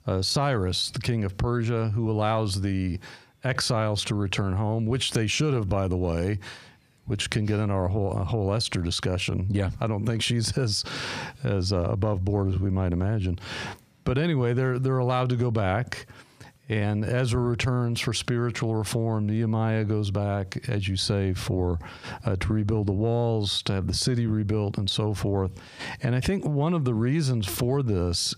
Cyrus, the king of Persia, who allows the Exiles to return home, which they should have, by the way, which can get in our whole, whole Esther discussion. Yeah, I don't think she's as as uh, above board as we might imagine. But anyway, they're they're allowed to go back, and Ezra returns for spiritual reform. Nehemiah goes back, as you say, for uh, to rebuild the walls, to have the city rebuilt, and so forth. And I think one of the reasons for this